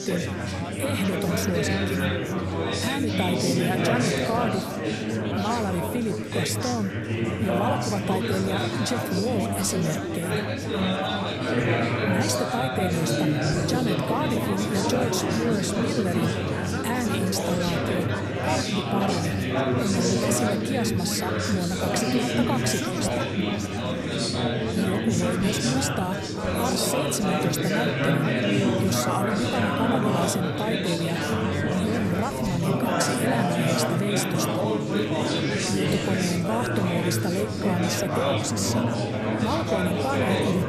ehdoton suosikkini. Äänitaiteilija Janet Cardiff, maalari Philip Gaston ja valokuvataiteilija Jeff Wall esimerkkeinä. Näistä taiteilijoista Janet Cardiffin ja George Bures Millerin ääniinstallaatio Korppiparvi on ollut esillä Kiasmassa vuonna 2012. Joku voi myös muistaa ARS-17-näyttelyn, jossa oli mukana kanadalaisen taiteilija Jon Raffmanin kaksi eläinaiheista veistosta. Tietokoneen vahtomuovista leikkaamissa teoksissa valkoinen kani